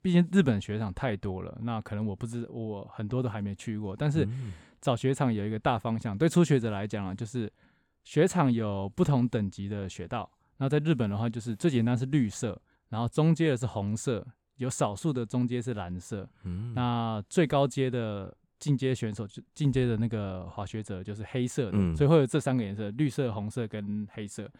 毕竟日本的雪场太多了，那可能我不知道我很多都还没去过。但是找雪场有一个大方向，嗯、对初学者来讲啊，就是雪场有不同等级的雪道。那在日本的话，就是最简单是绿色，然后中间的是红色，有少数的中间是蓝色。嗯，那最高阶的。进阶选手就进阶的那个滑雪者就是黑色的，嗯、所以会有这三个颜色：绿色、红色跟黑色